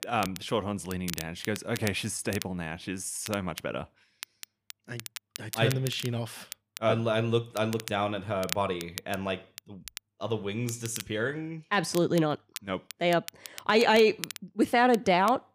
Um, Shorthorn's leaning down. She goes, Okay, she's stable now. She's so much better. I I turn I, the machine off. I, I looked look down at her body and like the are the wings disappearing? Absolutely not. Nope. They are I I. without a doubt,